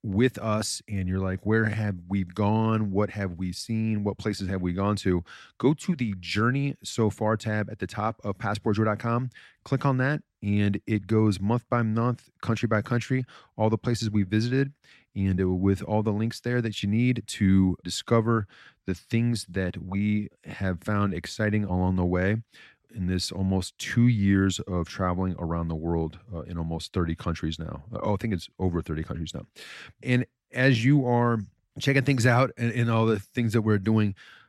with us, and you're like, Where have we gone? What have we seen? What places have we gone to? Go to the Journey So Far tab at the top of PassportJoy.com. Click on that, and it goes month by month, country by country, all the places we visited, and with all the links there that you need to discover the things that we have found exciting along the way. In this almost two years of traveling around the world uh, in almost 30 countries now. Oh, I think it's over 30 countries now. And as you are checking things out and, and all the things that we're doing,